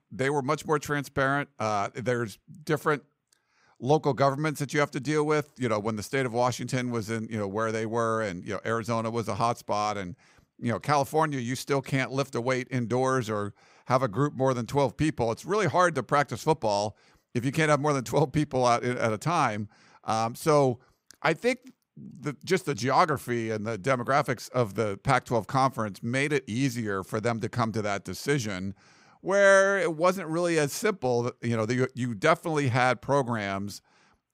they were much more transparent. Uh, there's different local governments that you have to deal with. You know, when the state of Washington was in—you know—where they were, and you know, Arizona was a hotspot, and you know, California—you still can't lift a weight indoors or have a group more than 12 people. It's really hard to practice football if you can't have more than 12 people out at, at a time. Um, so, I think the, just the geography and the demographics of the Pac-12 conference made it easier for them to come to that decision. Where it wasn't really as simple, you know. The, you definitely had programs, uh,